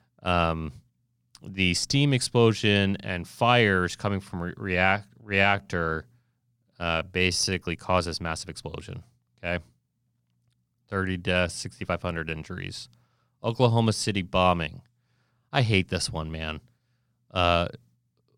um, the steam explosion and fires coming from re- react- reactor uh, basically causes massive explosion. Okay, thirty deaths, sixty five hundred injuries. Oklahoma City bombing. I hate this one, man. Uh,